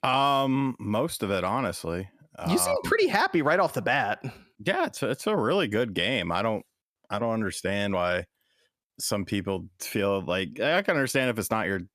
Um, most of it, honestly. You seem um, pretty happy right off the bat. Yeah, it's a, it's a really good game. I don't I don't understand why some people feel like I can understand if it's not your